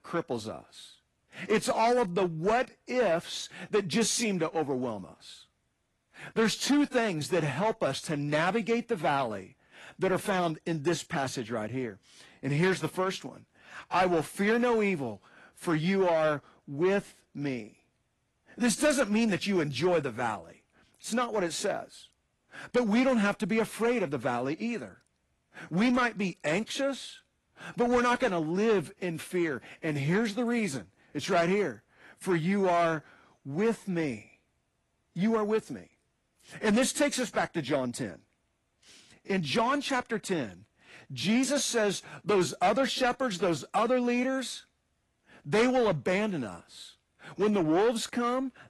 cripples us. It's all of the what ifs that just seem to overwhelm us. There's two things that help us to navigate the valley that are found in this passage right here. And here's the first one. I will fear no evil, for you are with me. This doesn't mean that you enjoy the valley. It's not what it says. But we don't have to be afraid of the valley either. We might be anxious, but we're not going to live in fear. And here's the reason it's right here. For you are with me. You are with me. And this takes us back to John 10. In John chapter 10, Jesus says, Those other shepherds, those other leaders, they will abandon us. When the wolves come,